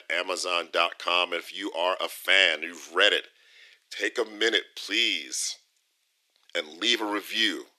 Amazon.com. If you are a fan, you've read it, take a minute, please, and leave a review